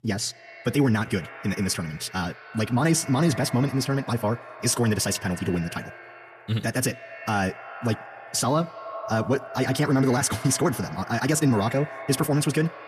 yes but they were not good in the, in this tournament. Uh, like Mane's Mane's best moment in this tournament by far is scoring the decisive penalty to win the title. Mm-hmm. That That's it. Uh, like Salah, uh, what I, I can't remember the last goal he scored for them. I, I guess in Morocco, his performance was good